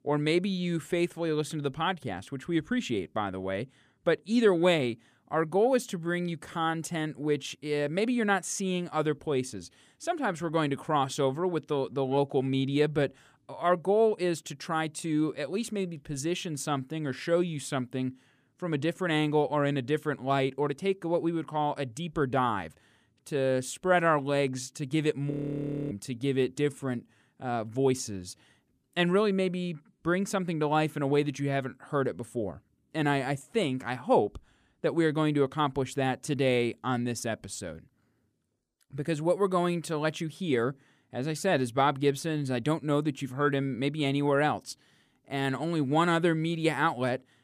or maybe you faithfully listen to the podcast, which we appreciate, by the way. But either way, our goal is to bring you content which uh, maybe you're not seeing other places. Sometimes we're going to cross over with the, the local media, but our goal is to try to at least maybe position something or show you something from a different angle or in a different light or to take what we would call a deeper dive, to spread our legs, to give it more time, to give it different uh, voices, and really maybe bring something to life in a way that you haven't heard it before. And I, I think, I hope, that we are going to accomplish that today on this episode. Because what we're going to let you hear, as I said, is Bob Gibson's, I don't know that you've heard him maybe anywhere else. And only one other media outlet